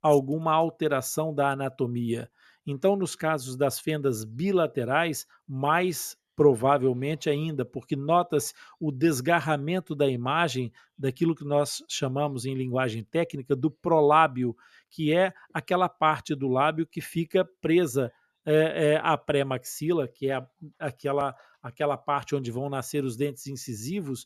alguma alteração da anatomia. Então, nos casos das fendas bilaterais, mais provavelmente ainda, porque nota-se o desgarramento da imagem, daquilo que nós chamamos em linguagem técnica do prolábio, que é aquela parte do lábio que fica presa. É, é, a pré-maxila, que é a, aquela aquela parte onde vão nascer os dentes incisivos,